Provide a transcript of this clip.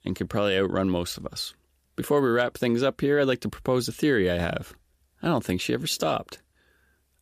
and could probably outrun most of us. Before we wrap things up here, I'd like to propose a theory I have. I don't think she ever stopped.